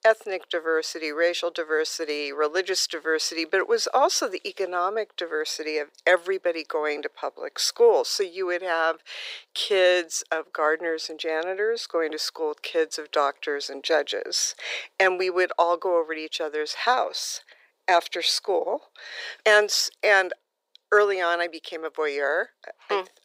Ethnic diversity, racial diversity, religious diversity, but it was also the economic diversity of everybody going to public school. So you would have kids of gardeners and janitors going to school with kids of doctors and judges, and we would all go over to each other's house after school. And and early on, I became a voyeur. Hmm. I,